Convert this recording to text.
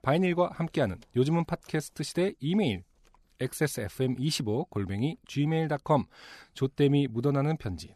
바이닐과 함께하는 요즘은 팟캐스트 시대 이메일 XSFM25 골뱅이 gmail.com 조땜이 묻어나는 편지